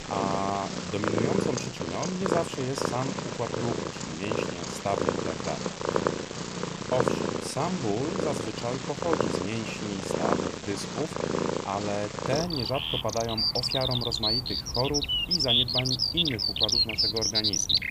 a dominującą przyczyną nie zawsze jest sam układ ruchu, czyli mięśnie, stawy itd. Owszem, sam ból zazwyczaj pochodzi z mięśni, stawów, dysków, ale te nierzadko padają ofiarą rozmaitych chorób i zaniedbań innych układów naszego organizmu.